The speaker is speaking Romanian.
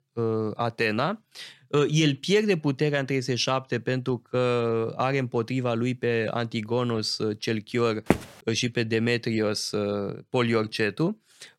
Atena, el pierde puterea în 37 pentru că are împotriva lui pe Antigonus Celchior și pe Demetrios Poliorcetu